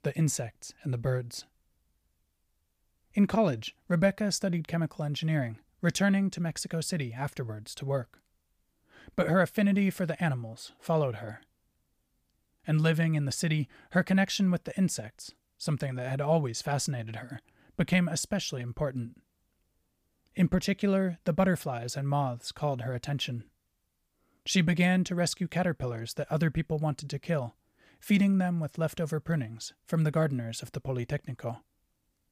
The Insects and the Birds. In college, Rebecca studied chemical engineering, returning to Mexico City afterwards to work. But her affinity for the animals followed her. And living in the city, her connection with the insects, something that had always fascinated her, became especially important. In particular, the butterflies and moths called her attention. She began to rescue caterpillars that other people wanted to kill, feeding them with leftover prunings from the gardeners of the Politecnico.